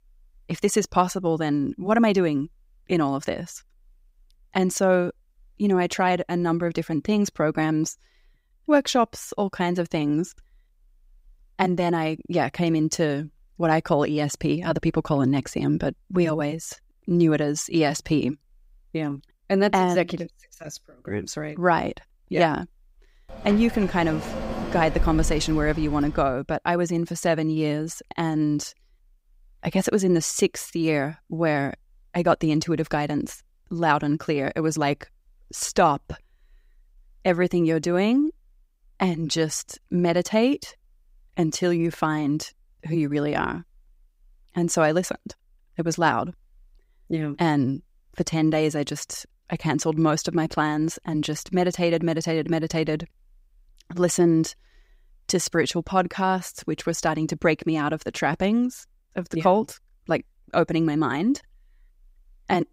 if this is possible, then what am I doing in all of this? And so, you know, I tried a number of different things programs, workshops, all kinds of things. And then I, yeah, came into what I call ESP. Other people call it Nexium, but we always knew it as ESP. Yeah. And that's and, executive success programs, right? Right. Yeah. yeah and you can kind of guide the conversation wherever you want to go. but i was in for seven years, and i guess it was in the sixth year where i got the intuitive guidance, loud and clear. it was like, stop everything you're doing and just meditate until you find who you really are. and so i listened. it was loud. Yeah. and for 10 days, i just, i cancelled most of my plans and just meditated, meditated, meditated listened to spiritual podcasts which were starting to break me out of the trappings of the yeah. cult like opening my mind and